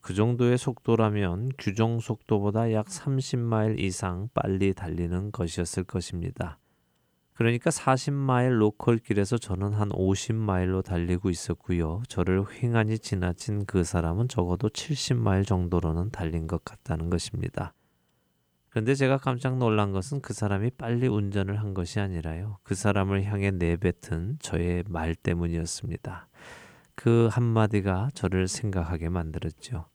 그 정도의 속도라면 규정 속도보다 약 30마일 이상 빨리 달리는 것이었을 것입니다. 그러니까 40마일 로컬 길에서 저는 한 50마일로 달리고 있었고요. 저를 휙하니 지나친 그 사람은 적어도 70마일 정도로는 달린 것 같다는 것입니다. 그런데 제가 깜짝 놀란 것은 그 사람이 빨리 운전을 한 것이 아니라요. 그 사람을 향해 내뱉은 저의 말 때문이었습니다. 그 한마디가 저를 생각하게 만들었죠.